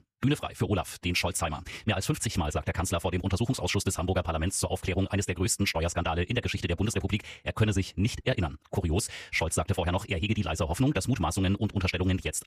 Bühne frei für Olaf, den Scholzheimer. Mehr als 50 Mal sagt der Kanzler vor dem Untersuchungsausschuss des Hamburger Parlaments zur Aufklärung eines der größten Steuerskandale in der Geschichte der Bundesrepublik, er könne sich nicht erinnern. Kurios. Scholz sagte vorher noch, er hege die leise Hoffnung, dass Mutmaßungen und Unterstellungen jetzt